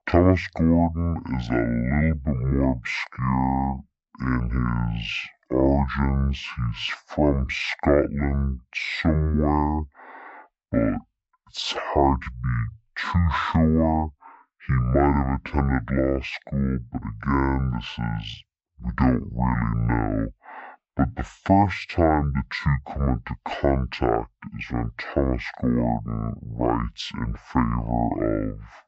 Thomas Gordon is a little bit more obscure in his origins. He's from Scotland somewhere, but it's hard to be too sure. He might have attended law school, but again this is we don't really know. But the first time the two come into contact is when Thomas Gordon writes in favor of